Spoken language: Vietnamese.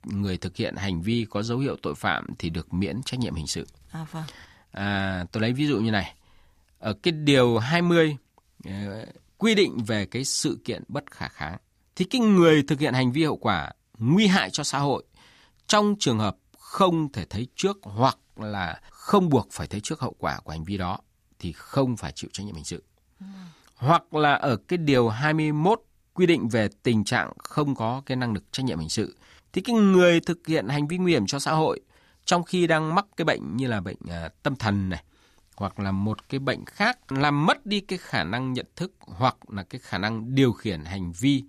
người thực hiện hành vi có dấu hiệu tội phạm thì được miễn trách nhiệm hình sự. À, vâng. à, tôi lấy ví dụ như này. Ở cái điều 20 quy định về cái sự kiện bất khả kháng. Thì cái người thực hiện hành vi hậu quả nguy hại cho xã hội trong trường hợp không thể thấy trước hoặc là không buộc phải thấy trước hậu quả của hành vi đó thì không phải chịu trách nhiệm hình sự. Ừ hoặc là ở cái điều 21 quy định về tình trạng không có cái năng lực trách nhiệm hình sự thì cái người thực hiện hành vi nguy hiểm cho xã hội trong khi đang mắc cái bệnh như là bệnh tâm thần này hoặc là một cái bệnh khác làm mất đi cái khả năng nhận thức hoặc là cái khả năng điều khiển hành vi